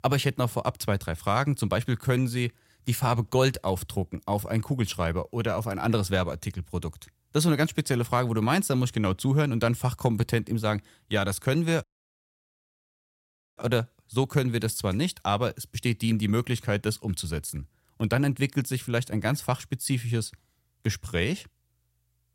aber ich hätte noch vorab zwei, drei Fragen. Zum Beispiel, können Sie die Farbe Gold aufdrucken auf einen Kugelschreiber oder auf ein anderes Werbeartikelprodukt? Das ist eine ganz spezielle Frage, wo du meinst, da muss ich genau zuhören und dann fachkompetent ihm sagen, ja, das können wir oder so können wir das zwar nicht, aber es besteht ihm die Möglichkeit, das umzusetzen. Und dann entwickelt sich vielleicht ein ganz fachspezifisches Gespräch.